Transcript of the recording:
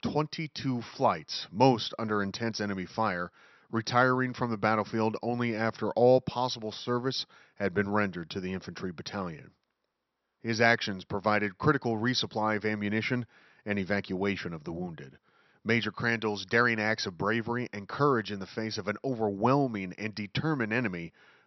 22 flights, most under intense enemy fire, retiring from the battlefield only after all possible service had been rendered to the infantry battalion. His actions provided critical resupply of ammunition and evacuation of the wounded. Major Crandall's daring acts of bravery and courage in the face of an overwhelming and determined enemy